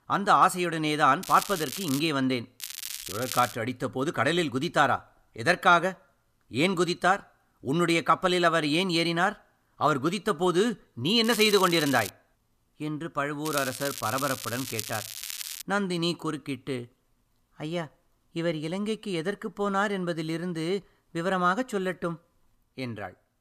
அந்த ஆசையுடனேதான் பார்ப்பதற்கு இங்கே வந்தேன் சுழற்காற்று அடித்த போது கடலில் குதித்தாரா எதற்காக ஏன் குதித்தார் உன்னுடைய கப்பலில் அவர் ஏன் ஏறினார் அவர் குதித்தபோது நீ என்ன செய்து கொண்டிருந்தாய் என்று பழுவூர் அரசர் பரபரப்புடன் கேட்டார் நந்தினி குறுக்கிட்டு ஐயா இவர் இலங்கைக்கு எதற்கு போனார் என்பதிலிருந்து விவரமாகச் சொல்லட்டும்